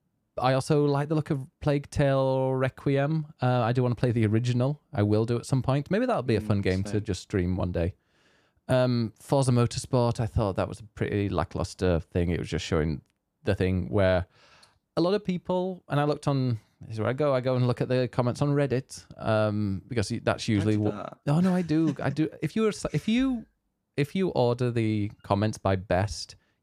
I also like the look of Plague Tale Requiem. Uh, I do want to play the original. I will do it at some point. Maybe that'll be mm-hmm. a fun game Same. to just stream one day. Um Forza Motorsport, I thought that was a pretty lackluster thing. It was just showing the thing where a lot of people and I looked on this is where I go. I go and look at the comments on Reddit. Um because that's usually what w- Oh no, I do. I do if you were, if you if you order the comments by best,